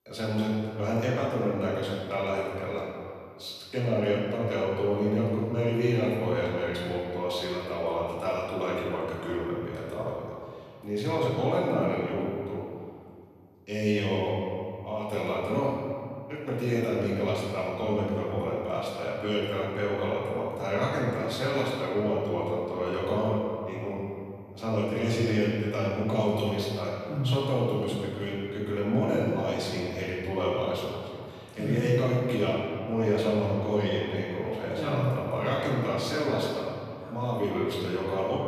semmoiset vähän epätodennäköiset tällä hetkellä skenaariot toteutuu, niin jotkut merivirrat voi esimerkiksi muuttua sillä tavalla, että täällä tuleekin vaikka kylmempiä talvia. Niin silloin se olennainen juttu ei ole ajatella, että no, nyt me tietää, minkälaista täällä on 30 vuoden päästä ja pyöritellä vaan Pitää rakentaa sellaista ruoantuotantoa, joka on, niin kuin sanoit, resilientti tai mukautumista tai mm. sopeutumiskykyinen monenlaisiin eri tulevaisuuksiin. Mm. Eli ei kaikkia monia samaan koriin, niin kuin usein yeah. sanotaan, vaan rakentaa sellaista yeah. maanviljelystä, joka on